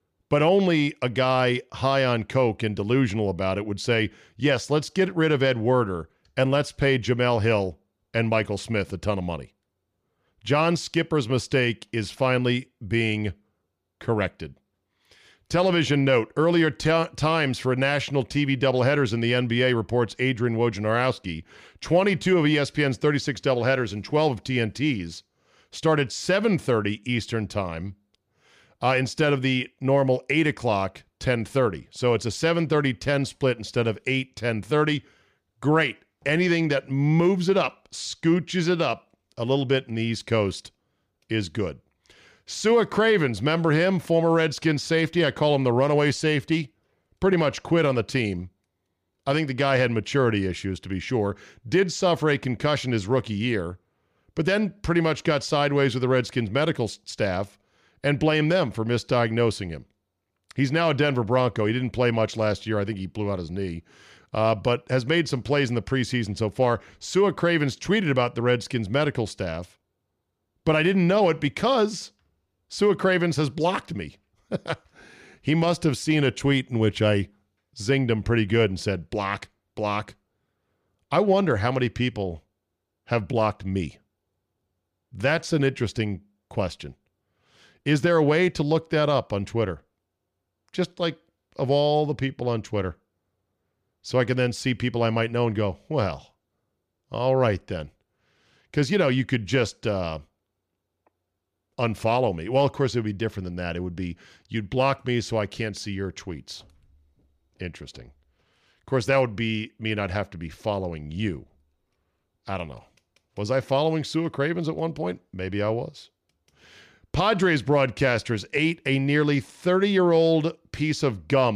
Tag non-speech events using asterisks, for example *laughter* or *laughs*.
But only a guy high on coke and delusional about it would say, yes, let's get rid of Ed Werder and let's pay Jamel Hill and Michael Smith a ton of money. John Skipper's mistake is finally being corrected. Television note, earlier t- times for national TV doubleheaders in the NBA, reports Adrian Wojnarowski. 22 of ESPN's 36 doubleheaders and 12 of TNT's started 7.30 Eastern time uh, instead of the normal 8 o'clock, 10.30. So it's a 7.30, 10 split instead of 8, Great. Anything that moves it up, scooches it up a little bit in the East Coast is good. Sua Cravens, remember him? Former Redskins safety. I call him the runaway safety. Pretty much quit on the team. I think the guy had maturity issues. To be sure, did suffer a concussion his rookie year, but then pretty much got sideways with the Redskins medical staff and blamed them for misdiagnosing him. He's now a Denver Bronco. He didn't play much last year. I think he blew out his knee, uh, but has made some plays in the preseason so far. Sua Cravens tweeted about the Redskins medical staff, but I didn't know it because sue cravens has blocked me *laughs* he must have seen a tweet in which i zinged him pretty good and said block block i wonder how many people have blocked me that's an interesting question is there a way to look that up on twitter just like of all the people on twitter so i can then see people i might know and go well all right then because you know you could just. uh. Unfollow me. Well, of course, it would be different than that. It would be you'd block me so I can't see your tweets. Interesting. Of course, that would be me and I'd have to be following you. I don't know. Was I following Sue Cravens at one point? Maybe I was. Padres broadcasters ate a nearly 30 year old piece of